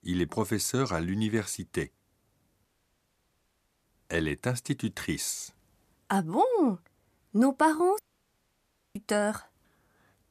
il est professeur à l'université. elle est institutrice. Ah bon Nos parents aussi instituteurs.